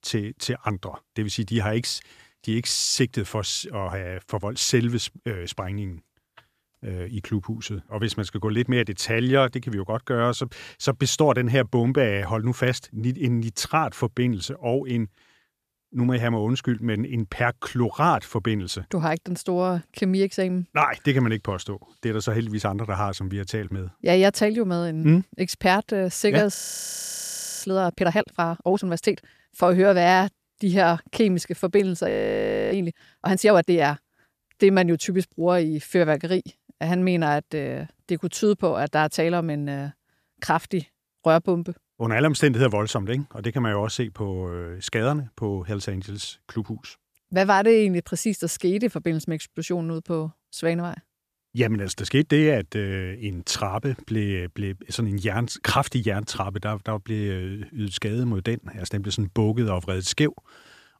til, til andre. Det vil sige, at de har ikke, de er ikke sigtet for at have forvoldt selve sprængningen øh, i klubhuset. Og hvis man skal gå lidt mere i detaljer, det kan vi jo godt gøre, så, så består den her bombe af, hold nu fast, en nitratforbindelse og en, nu må jeg have mig undskyld, men en per-klorat-forbindelse. Du har ikke den store kemieeksamen? Nej, det kan man ikke påstå. Det er der så heldigvis andre, der har, som vi har talt med. Ja, Jeg talte jo med en mm. ekspert, sikkerhedsleder Peter Hall fra Aarhus Universitet, for at høre, hvad er de her kemiske forbindelser egentlig Og han siger jo, at det er det, man jo typisk bruger i førværkeri. At han mener, at det kunne tyde på, at der er tale om en kraftig rørpumpe. Under alle omstændigheder voldsomt, ikke? og det kan man jo også se på øh, skaderne på Hells Angels klubhus. Hvad var det egentlig præcis, der skete i forbindelse med eksplosionen ude på Svanevej? Jamen altså, der skete det, at øh, en trappe blev, blev sådan en jern, kraftig jerntrappe, der, der blev øh, ydet skade mod den. Altså den blev sådan bukket og vredet skæv,